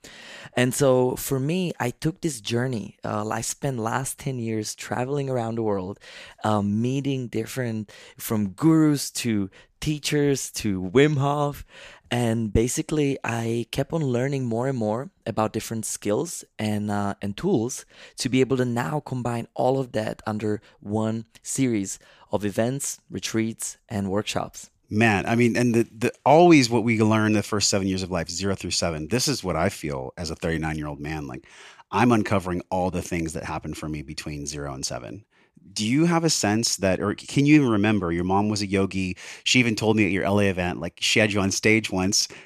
and so for me i took this journey uh, i spent last 10 years traveling around the world um, meeting different from gurus to teachers to wim hof and basically i kept on learning more and more about different skills and, uh, and tools to be able to now combine all of that under one series of events retreats and workshops man i mean and the, the always what we learn the first seven years of life zero through seven this is what i feel as a 39 year old man like i'm uncovering all the things that happened for me between zero and seven do you have a sense that or can you even remember your mom was a yogi she even told me at your la event like she had you on stage once